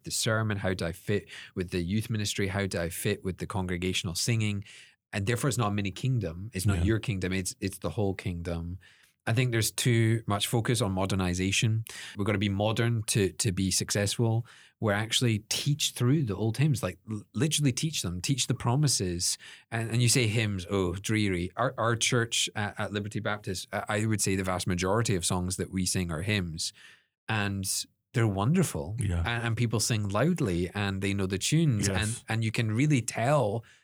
the sermon how do I fit with the youth ministry how do I fit with the congregational singing and therefore it's not a mini Kingdom it's not yeah. your kingdom it's it's the whole kingdom. I think there's too much focus on modernization. We've got to be modern to to be successful. We're actually teach through the old hymns, like literally teach them, teach the promises. And, and you say hymns? Oh, dreary! Our, our church at, at Liberty Baptist, I would say the vast majority of songs that we sing are hymns, and they're wonderful. Yeah. And, and people sing loudly, and they know the tunes, yes. and and you can really tell